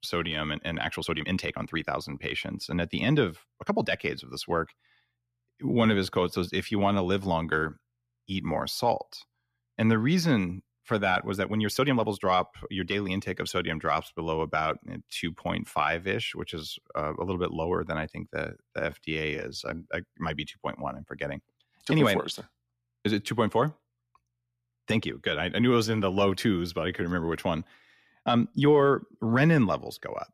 sodium and, and actual sodium intake on 3,000 patients. and at the end of a couple decades of this work, one of his quotes was, if you want to live longer, eat more salt. and the reason for that was that when your sodium levels drop, your daily intake of sodium drops below about you know, 2.5-ish, which is uh, a little bit lower than i think the, the fda is. i, I it might be 2.1. i'm forgetting. anyway. So- is it 2.4? Thank you. Good. I, I knew it was in the low twos, but I couldn't remember which one. Um, your renin levels go up.